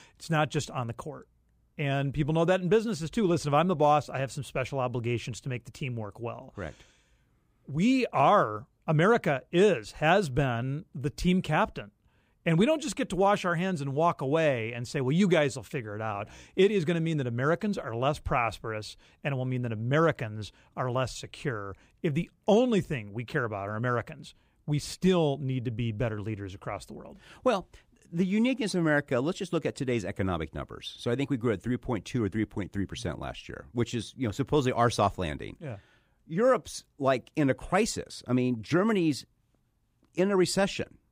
It's not just on the court. And people know that in businesses too. Listen, if I'm the boss, I have some special obligations to make the team work well. Correct. We are, America is, has been the team captain and we don't just get to wash our hands and walk away and say, well, you guys will figure it out. it is going to mean that americans are less prosperous and it will mean that americans are less secure if the only thing we care about are americans. we still need to be better leaders across the world. well, the uniqueness of america, let's just look at today's economic numbers. so i think we grew at 3.2 or 3.3% last year, which is, you know, supposedly our soft landing. Yeah. europe's like in a crisis. i mean, germany's in a recession